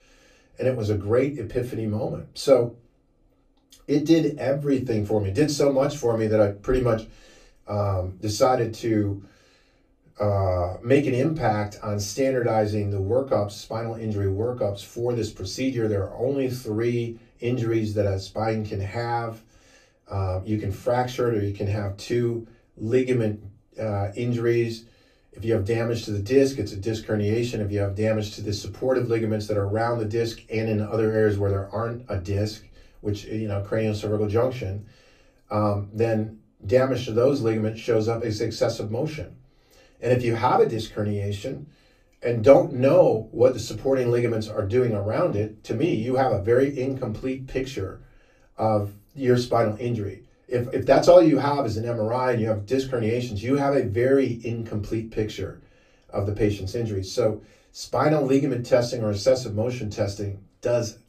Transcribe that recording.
and it was a great epiphany moment. So it did everything for me; it did so much for me that I pretty much um, decided to. Uh, make an impact on standardizing the workups, spinal injury workups for this procedure. There are only three injuries that a spine can have. Um, you can fracture it or you can have two ligament uh, injuries. If you have damage to the disc, it's a disc herniation. If you have damage to the supportive ligaments that are around the disc and in other areas where there aren't a disc, which, you know, cranial cervical junction, um, then damage to those ligaments shows up as excessive motion. And if you have a disc herniation and don't know what the supporting ligaments are doing around it, to me, you have a very incomplete picture of your spinal injury. If, if that's all you have is an MRI and you have disc herniations, you have a very incomplete picture of the patient's injury. So, spinal ligament testing or excessive motion testing does